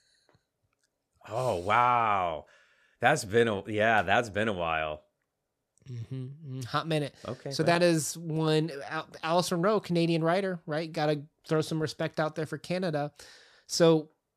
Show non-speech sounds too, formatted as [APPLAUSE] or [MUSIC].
[LAUGHS] oh wow, that's been a, yeah, that's been a while. Mm-hmm. Hot minute. Okay, so fine. that is one Al- Alice Munro, Canadian writer, right? Got to throw some respect out there for Canada. So